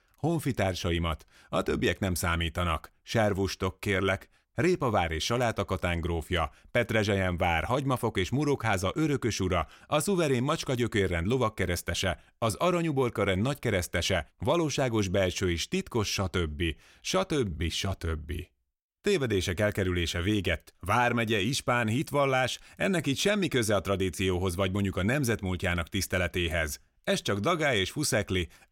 honfitársaimat, a többiek nem számítanak, sárvustok kérlek, Répavár és Salátakatán grófja, Petrezselyen vár, Hagymafok és Murokháza örökös ura, a szuverén Macska Gyökérrend lovak az Aranyuborka rend nagy valóságos belső és titkos, stb. stb. stb. Tévedések elkerülése véget, vármegye, ispán, hitvallás, ennek itt semmi köze a tradícióhoz, vagy mondjuk a nemzet tiszteletéhez. Ez csak dagály és fuszekli,